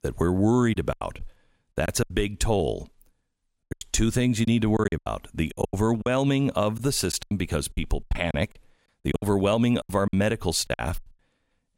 that we're worried about. That's a big toll. There's two things you need to worry about the overwhelming of the system because people panic, the overwhelming of our medical staff.